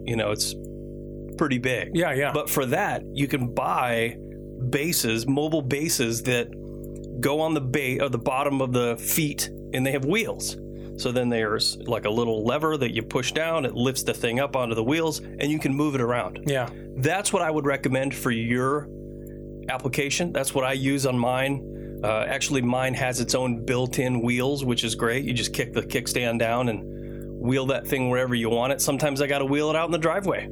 you know, it's pretty big. Yeah, yeah. But for that, you can buy bases, mobile bases that go on the ba- or the bottom of the feet and they have wheels. So, then there's like a little lever that you push down, it lifts the thing up onto the wheels and you can move it around. Yeah. That's what I would recommend for your application. That's what I use on mine. Uh, actually, mine has its own built in wheels, which is great. You just kick the kickstand down and wheel that thing wherever you want it. Sometimes I gotta wheel it out in the driveway.